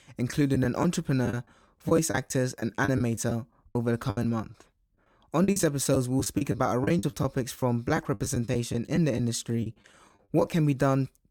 including an entrepreneur, voice actors, and animator, over the coming month. On these episodes, we'll speak about a range of topics from Black representation in the industry, what can be done